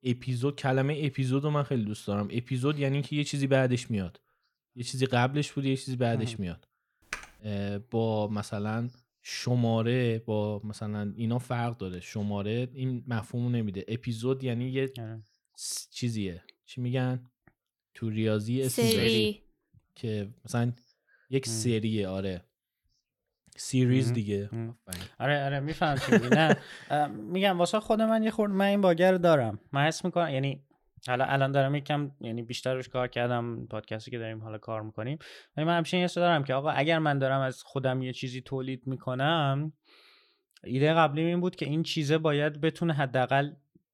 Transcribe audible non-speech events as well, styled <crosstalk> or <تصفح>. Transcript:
اپیزود کلمه اپیزود رو من خیلی دوست دارم اپیزود یعنی اینکه یه چیزی بعدش میاد یه چیزی قبلش بود یه چیزی بعدش میاد با مثلا شماره با مثلا اینا فرق داره شماره این مفهوم نمیده اپیزود یعنی یه چیزیه چی میگن تو ریاضی سری. سری که مثلا یک سریه آره سیریز دیگه <تصفح> <متحد> آره آره میفهم میگم واسه خود من یه خورد من این باگر دارم من حس میکنم یعنی حالا الان دارم یکم یعنی بیشتر روش کار کردم پادکستی که داریم حالا کار میکنیم ولی من همیشه اینو دارم که آقا اگر من دارم از خودم یه چیزی تولید میکنم ایده قبلی این بود که این چیزه باید بتونه حداقل